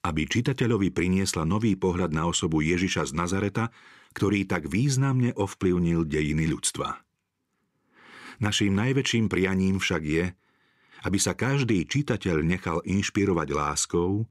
aby čitateľovi priniesla nový pohľad na osobu Ježiša z Nazareta, ktorý tak významne ovplyvnil dejiny ľudstva. Naším najväčším prianím však je – aby sa každý čitateľ nechal inšpirovať láskou,